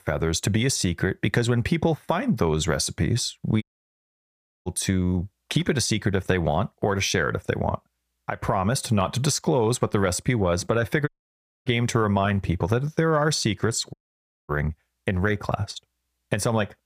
feathers to be a secret because when people find those recipes, we able to keep it a secret if they want or to share it if they want. I promised not to disclose what the recipe was, but I figured game to remind people that there are secrets worth uncovering. In Ray class and so I'm like